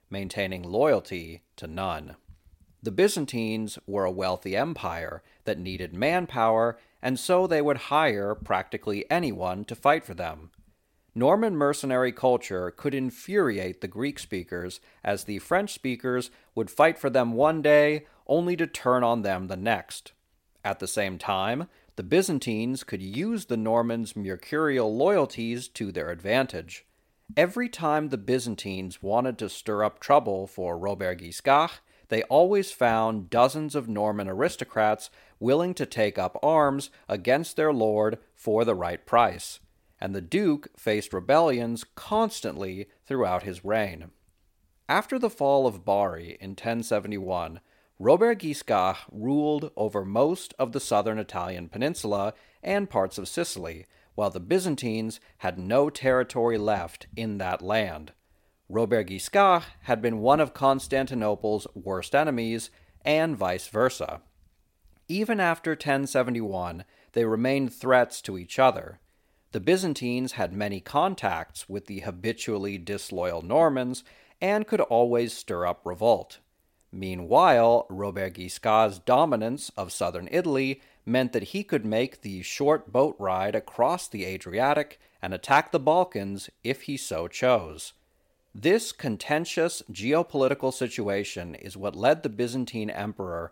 maintaining loyalty to none. The Byzantines were a wealthy empire that needed manpower, and so they would hire practically anyone to fight for them. Norman mercenary culture could infuriate the Greek speakers, as the French speakers would fight for them one day, only to turn on them the next. At the same time, the Byzantines could use the Normans' mercurial loyalties to their advantage. Every time the Byzantines wanted to stir up trouble for Robert Giscard, they always found dozens of Norman aristocrats willing to take up arms against their lord for the right price. And the duke faced rebellions constantly throughout his reign. After the fall of Bari in 1071, Robert Giscard ruled over most of the southern Italian peninsula and parts of Sicily, while the Byzantines had no territory left in that land. Robert Giscard had been one of Constantinople's worst enemies, and vice versa. Even after 1071, they remained threats to each other. The Byzantines had many contacts with the habitually disloyal Normans and could always stir up revolt. Meanwhile, Robert Guiscard's dominance of southern Italy meant that he could make the short boat ride across the Adriatic and attack the Balkans if he so chose. This contentious geopolitical situation is what led the Byzantine emperor